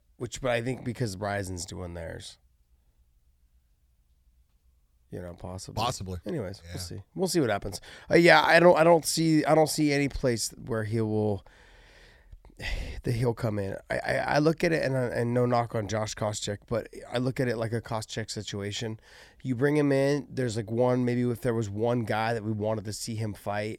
which but i think because ryzen's doing theirs you know possibly possibly anyways yeah. we'll see we'll see what happens uh, yeah i don't i don't see i don't see any place where he will that he'll come in I, I, I look at it and, I, and no knock on Josh Kostchek But I look at it Like a Kostchek situation You bring him in There's like one Maybe if there was One guy that we Wanted to see him fight